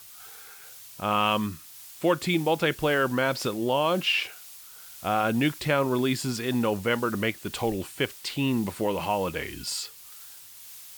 14 multiplayer maps at launch. Uh, nuketown releases in november to make the total 15 before the holidays